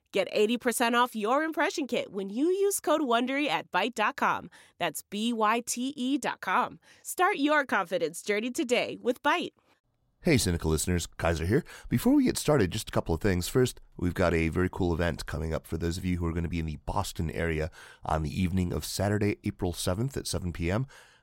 Get 80% off your impression kit when you use code WONDERY at That's Byte.com. That's B Y T E.com. Start your confidence journey today with Byte. Hey, Cynical listeners, Kaiser here. Before we get started, just a couple of things. First, we've got a very cool event coming up for those of you who are going to be in the Boston area on the evening of Saturday, April 7th at 7 p.m.